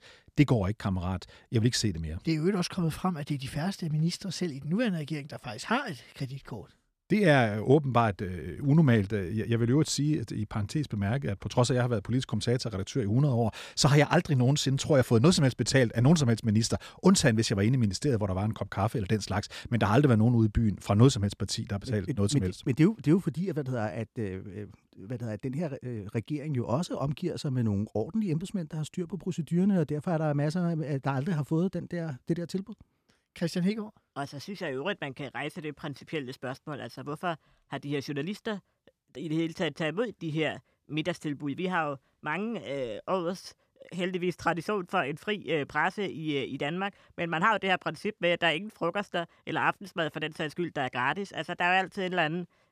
det går ikke, kammerat. Jeg vil ikke se det mere. Det er jo også kommet frem, at det er de færreste ministerer selv i den nuværende regering, der faktisk har et kreditkort. Det er åbenbart unormalt. Jeg vil øvrigt sige at i parentes bemærke, at på trods af, at jeg har været politisk kommentator og redaktør i 100 år, så har jeg aldrig nogensinde, tror jeg, fået noget som helst betalt af nogen som helst minister. Undtagen hvis jeg var inde i ministeriet, hvor der var en kop kaffe eller den slags. Men der har aldrig været nogen ude i byen fra noget som helst parti, der har betalt Æ, noget Æ, som men helst. Det, men det er, jo, det er jo fordi, at, hvad det hedder, at, hvad det hedder, at den her øh, regering jo også omgiver sig med nogle ordentlige embedsmænd, der har styr på procedurerne, og derfor er der masser af, der aldrig har fået den der, det der tilbud. Christian og så synes jeg jo, at man kan rejse det principielle spørgsmål, altså hvorfor har de her journalister i det hele taget taget imod de her middagstilbud? Vi har jo mange øh, års heldigvis tradition for en fri øh, presse i, øh, i Danmark, men man har jo det her princip med, at der er ingen frokost eller aftensmad for den sags skyld, der er gratis. Altså der er jo altid en eller anden,